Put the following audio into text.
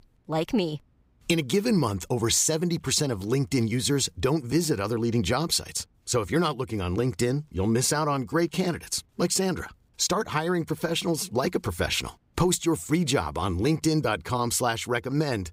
like me. In a given month, over 70% of LinkedIn users don't visit other leading job sites. So if you're not looking on LinkedIn, you'll miss out on great candidates, like Sandra. Start hiring professionals like a professional post your free job on linkedin.com slash recommend